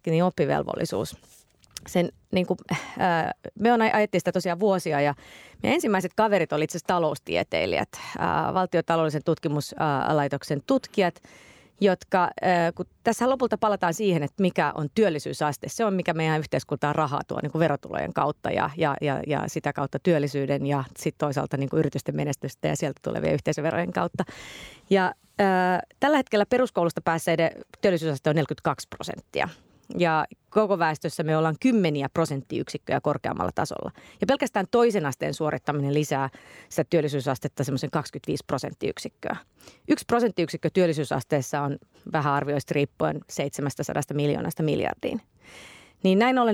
niin oppivelvollisuus. Sen, niin kuin, me on ajettiin sitä vuosia ja meidän ensimmäiset kaverit olivat itse asiassa taloustieteilijät, valtiotaloudellisen tutkimuslaitoksen tutkijat, jotka, tässä lopulta palataan siihen, että mikä on työllisyysaste, se on mikä meidän yhteiskuntaan rahaa tuo niin kuin verotulojen kautta ja, ja, ja, sitä kautta työllisyyden ja sitten toisaalta niin kuin yritysten menestystä ja sieltä tulevien yhteisöverojen kautta. Ja, ää, tällä hetkellä peruskoulusta päässeiden työllisyysaste on 42 prosenttia. Ja koko väestössä me ollaan kymmeniä prosenttiyksikköjä korkeammalla tasolla ja pelkästään toisen asteen suorittaminen lisää sitä työllisyysastetta semmoisen 25 prosenttiyksikköä. Yksi prosenttiyksikkö työllisyysasteessa on vähän arvioista riippuen 700 miljoonasta miljardiin. Niin näin